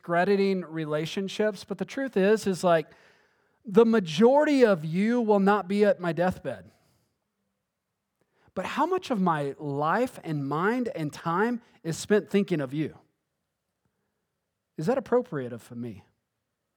relationships but the truth is is like the majority of you will not be at my deathbed but how much of my life and mind and time is spent thinking of you is that appropriate of for me